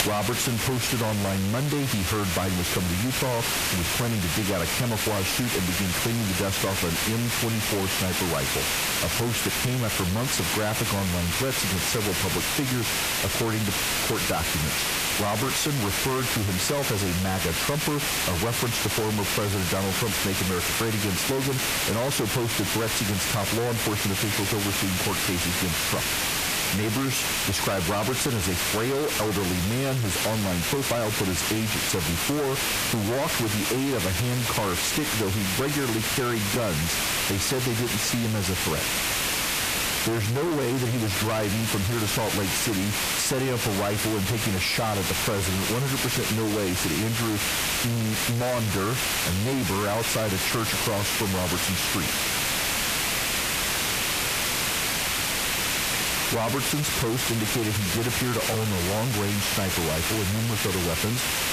Robertson posted online Monday he heard Biden was coming to Utah and was planning to dig out a camouflage suit and begin cleaning the dust off an M24 sniper rifle. A post that came after months of graphic online threats against several public figures, according to court documents. Robertson referred to himself as a MAGA Trumper, a reference to former President Donald Trump's Make America Great Again slogan, and also posted threats against top law enforcement officials overseeing court cases against Trump. Neighbors described Robertson as a frail, elderly man. His online profile put his age at 74 who walked with the aid of a hand carved stick, though he regularly carried guns. They said they didn't see him as a threat. There's no way that he was driving from here to Salt Lake City, setting up a rifle and taking a shot at the president. 100% no way, said Andrew Maunder, a neighbor outside a church across from Robertson Street. Robertson's post indicated he did appear to own a long range sniper rifle and numerous other weapons,